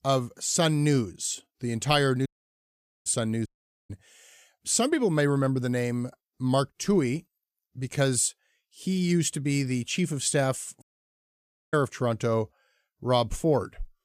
of Sun News, the entire newspaper Sun News Some people may remember the name Mark Tui because he used to be the chief of staff mayor of Toronto, Rob Ford.